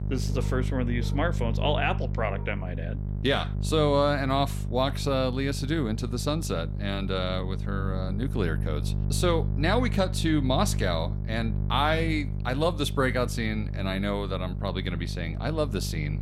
this is the first one of the new smartphones all apple product i might add yeah so uh, and off walks uh, leah Sedu into the sunset and uh, with her uh, nuclear codes so now we cut to moscow and i i love this breakout scene and i know that i'm probably going to be saying i love this scene